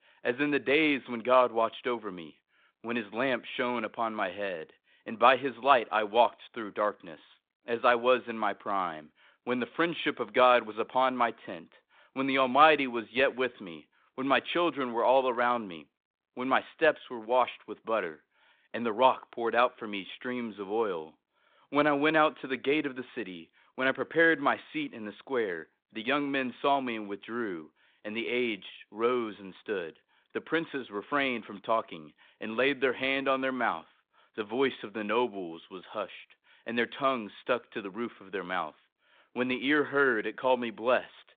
as in the days when God watched over me, when his lamp shone upon my head, and by his light I walked through darkness, as I was in my prime, when the friendship of God was upon my tent, when the Almighty was yet with me. When my children were all around me, when my steps were washed with butter, and the rock poured out for me streams of oil. When I went out to the gate of the city, when I prepared my seat in the square, the young men saw me and withdrew, and the aged rose and stood. The princes refrained from talking and laid their hand on their mouth. The voice of the nobles was hushed, and their tongues stuck to the roof of their mouth. When the ear heard, it called me blessed,